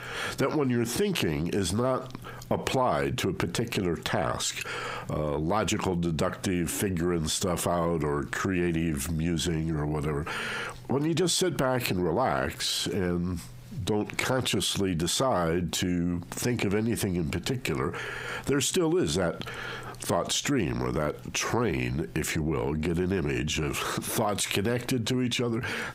that when your thinking is not applied to a particular task, uh, logical, deductive, figuring stuff out, or creative musing, or whatever. When you just sit back and relax and don't consciously decide to think of anything in particular, there still is that thought stream or that train, if you will. Get an image of thoughts connected to each other,